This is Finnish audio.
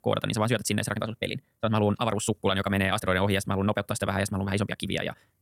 koodata, niin sä vaan syötät sinne ja se rakentaa sulle pelin. Että mä haluan avaruussukkulan, joka menee asteroiden ohi, ja sitten mä haluan nopeuttaa sitä vähän, ja sitten mä haluan vähän isompia kiviä. Ja,